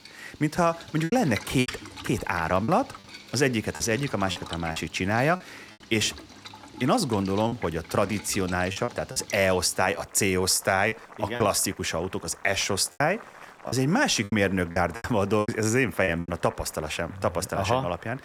Mintha mondjuk lenne két, két áramlat, az egyiket az egyik, a másikat a másik csinálja, és én azt gondolom, hogy a tradicionálisabb, tehát az E-osztály, a C-osztály, Igen? a klasszikus autók, az S-osztály, az egy másik mérnök gárdával dolgozik, ez az én fejemben a tapasztalásom alapján,